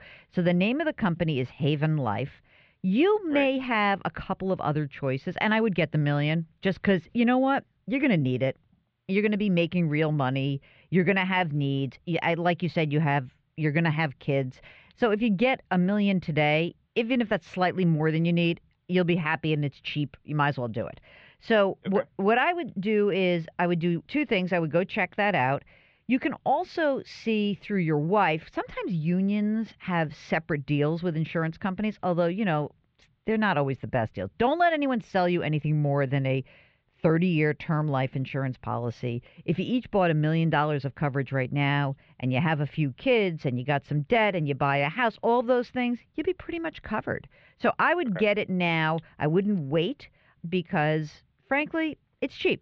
So, the name of the company is Haven Life. You may right. have a couple of other choices, and I would get the million just because you know what? You're going to need it. You're going to be making real money. You're going to have needs. I, like you said, you have. You're going to have kids. So, if you get a million today, even if that's slightly more than you need, you'll be happy and it's cheap. You might as well do it. So, okay. w- what I would do is I would do two things I would go check that out. You can also see through your wife, sometimes unions have separate deals with insurance companies, although, you know, they're not always the best deal. Don't let anyone sell you anything more than a 30 year term life insurance policy. If you each bought a million dollars of coverage right now and you have a few kids and you got some debt and you buy a house, all those things, you'd be pretty much covered. So I would okay. get it now. I wouldn't wait because, frankly, it's cheap.